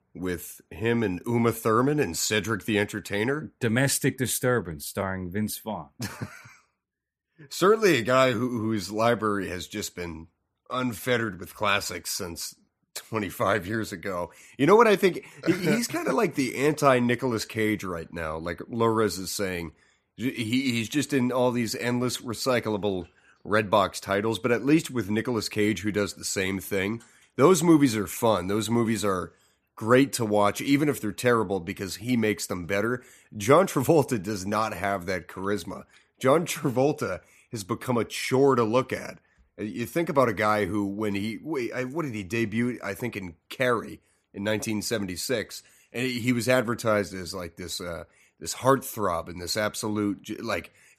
with him and uma thurman and cedric the entertainer domestic disturbance starring vince vaughn certainly a guy who, whose library has just been unfettered with classics since Twenty-five years ago, you know what I think? He's kind of like the anti Nicholas Cage right now. Like Lores is saying, he, he's just in all these endless recyclable red box titles. But at least with Nicholas Cage, who does the same thing, those movies are fun. Those movies are great to watch, even if they're terrible, because he makes them better. John Travolta does not have that charisma. John Travolta has become a chore to look at. You think about a guy who, when he wait, what did he debut? I think in Kerry in 1976, and he was advertised as like this uh, this heartthrob and this absolute like